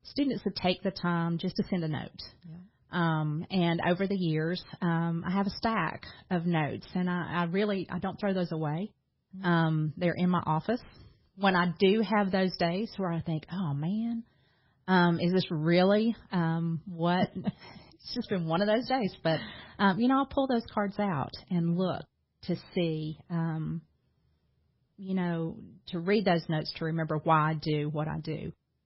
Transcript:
students to take the time just to send a note. Yeah. Um, and over the years, um, i have a stack of notes, and i, I really, i don't throw those away. Mm-hmm. Um, they're in my office. when i do have those days where i think, oh man, um, is this really um, what It's just been one of those days, but um, you know, I'll pull those cards out and look to see, um, you know, to read those notes to remember why I do what I do.